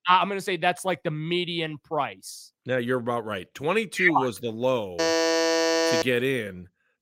I'm gonna say that's like the median price. Yeah, you're about right. 22 Fuck. was the low to get in.